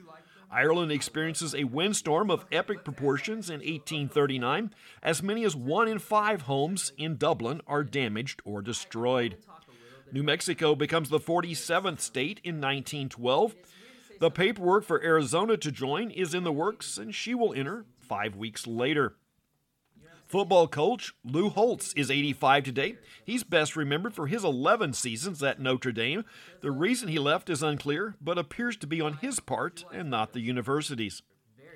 Ireland experiences a windstorm of epic proportions in 1839. As many as one in five homes in Dublin are damaged or destroyed. New Mexico becomes the 47th state in 1912. The paperwork for Arizona to join is in the works, and she will enter. Five weeks later, football coach Lou Holtz is 85 today. He's best remembered for his 11 seasons at Notre Dame. The reason he left is unclear, but appears to be on his part and not the university's.